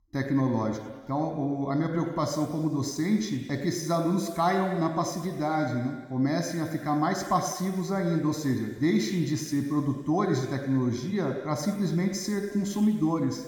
tecnológico. Então, o, a minha preocupação como docente é que esses alunos caiam na passividade, né? Comecem a ficar mais passivos ainda, ou seja, deixem de ser produtores de tecnologia para simplesmente ser consumidores.